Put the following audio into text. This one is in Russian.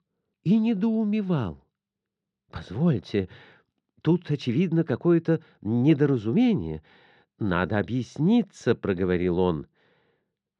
и недоумевал. «Позвольте, тут, очевидно, какое-то недоразумение. — Надо объясниться, — проговорил он.